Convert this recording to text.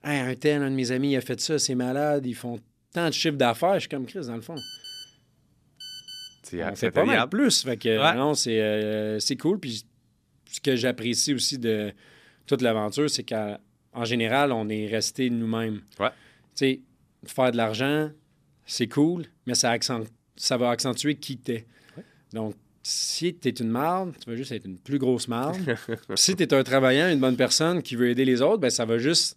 hey, un tel, un de mes amis, il a fait ça, c'est malade, ils font tant de chiffres d'affaires, je suis comme Chris, dans le fond. C'est ah, fait pas mal de plus. Fait que, ouais. Non, c'est, euh, c'est cool, puis ce que j'apprécie aussi de toute l'aventure, c'est qu'en général, on est resté nous-mêmes. Ouais. Tu sais, faire de l'argent, c'est cool, mais ça accentue ça va accentuer qui t'es. Ouais. Donc, si es une marde, tu vas juste être une plus grosse marde. si tu es un travaillant, une bonne personne, qui veut aider les autres, ben ça va juste